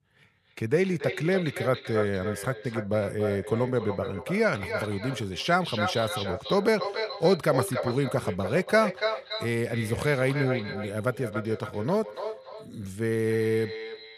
כדי להתאקלם לקראת uh, המשחק נגד ב, uh, קולומביה בברנקיה, אנחנו כבר יודעים שזה שם, 15 באוקטובר, עוד כמה סיפורים ככה ברקע. Uh, אני זוכר, היינו, עבדתי אז בידיעות אחרונות,